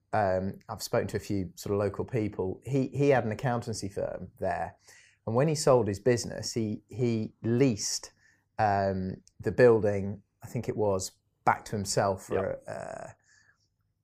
Um, I've spoken to a few sort of local people. He he had an accountancy firm there, and when he sold his business, he he leased um, the building. I think it was back to himself for